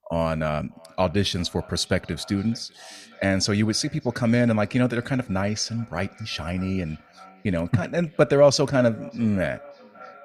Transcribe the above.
on um, auditions for prospective students, and so you would see people come in and like, you know, they're kind of nice and bright and shiny, and you know, kind, and, but they're also kind of. Meh